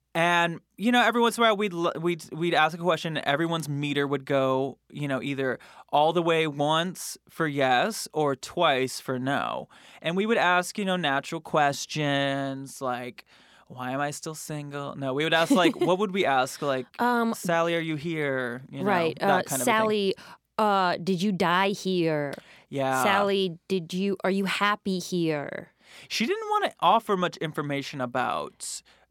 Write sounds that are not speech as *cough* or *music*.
and you know, every once in a while, we'd lo- we'd we'd ask a question. And everyone's meter would go, you know, either all the way once for yes or twice for no. And we would ask, you know, natural questions like, "Why am I still single?" No, we would ask like, *laughs* "What would we ask like, um, Sally, are you here?" You know, right, uh, that kind uh, of Sally? Thing. Uh, did you die here? Yeah, Sally? Did you? Are you happy here? She didn't want to offer much information about